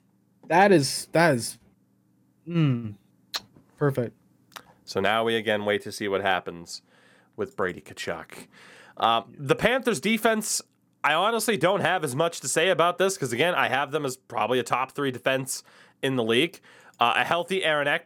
That is, that is, mm, perfect. So now we again wait to see what happens with Brady Kachuk. Uh, The Panthers defense. I honestly don't have as much to say about this because, again, I have them as probably a top three defense in the league. Uh, a healthy Aaron